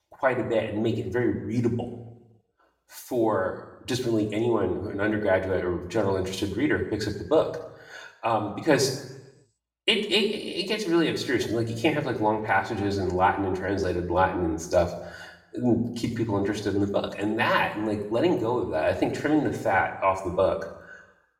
quite a bit and make it very readable for just really anyone an undergraduate or general interested reader picks up the book um, because it, it it gets really abstruse like you can't have like long passages in latin and translated latin and stuff and keep people interested in the book and that and like letting go of that i think trimming the fat off the book